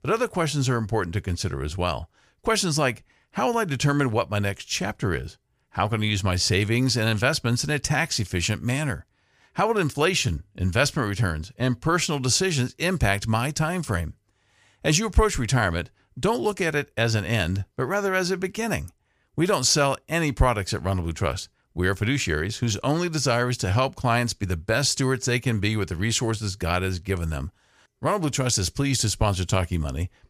but other questions are important to consider as well. Questions like, how will I determine what my next chapter is? How can I use my savings and investments in a tax efficient manner? how will inflation investment returns and personal decisions impact my time frame as you approach retirement don't look at it as an end but rather as a beginning we don't sell any products at Rundle Blue trust we are fiduciaries whose only desire is to help clients be the best stewards they can be with the resources god has given them Rundle Blue trust is pleased to sponsor talkie money